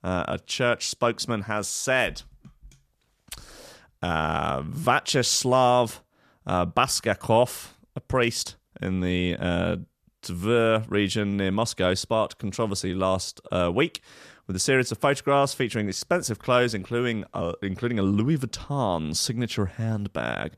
Uh, a church spokesman has said. Uh, Vacheslav uh, Baskakov a priest in the uh, Tver region near Moscow sparked controversy last uh, week with a series of photographs featuring expensive clothes including uh, including a Louis Vuitton signature handbag